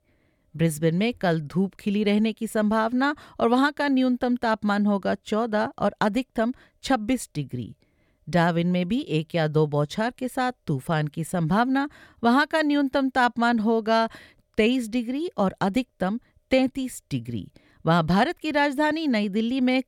Brisbane में कल धूप खिली रहने की संभावना और वहां का न्यूनतम तापमान होगा चौदह और अधिकतम छब्बीस डिग्री डाविन में भी एक या दो बौछार के साथ तूफान की संभावना वहां का न्यूनतम तापमान होगा तेईस डिग्री और अधिकतम तैतीस डिग्री वहाँ भारत की राजधानी नई दिल्ली में